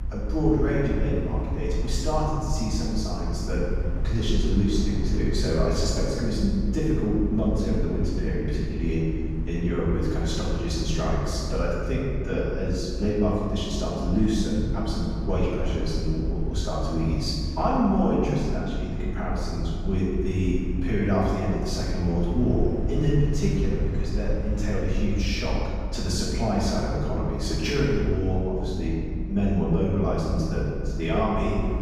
a broad range of labour market data, we're starting to see some signs that conditions are loosening too. So I suspect it's going to be some difficult months over the winter period, particularly in. In Europe, with kind of stoppages and strikes, but I think that as labour market conditions start to loosen, perhaps some wage pressures and will start to ease. I'm more interested, actually, in the comparisons with the period after the end of the Second World War, And in particular because that entailed a huge shock to the supply side of economy. So during the war, obviously, men were mobilised into the to the army.